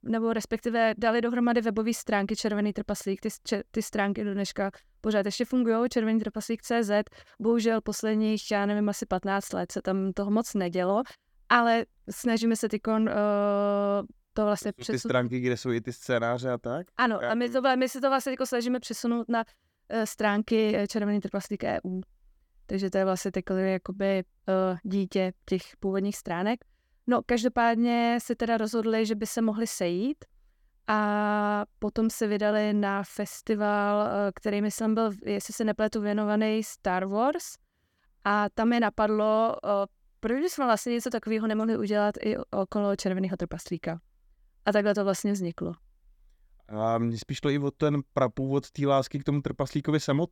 nebo respektive dali dohromady webové stránky Červený trpaslík. Ty, če, ty stránky do dneška pořád ještě fungují. Červený cz Bohužel posledních, já nevím, asi 15 let se tam toho moc nedělo. Ale snažíme se tykon uh, to vlastně to přesu... Ty stránky, kde jsou i ty scénáře a tak? Ano, tak. a my, to, my se to vlastně snažíme přesunout na uh, stránky Červený eu Takže to je vlastně týkon, jakoby dítě těch původních stránek. No, každopádně se teda rozhodli, že by se mohli sejít a potom se vydali na festival, který myslím byl, jestli se nepletu věnovaný, Star Wars. A tam je napadlo, proč jsme vlastně něco takového nemohli udělat i okolo červeného trpaslíka. A takhle to vlastně vzniklo. A spíš to i o ten prapůvod té lásky k tomu trpaslíkovi